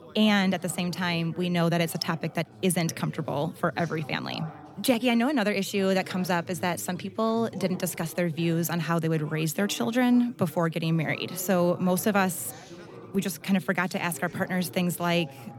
And at the same time, we know that it's a topic that isn't comfortable for every family. Jackie, I know another issue that comes up is that some people didn't discuss their views on how they would raise their children before getting married. So, most of us. We just kind of forgot to ask our partners things like,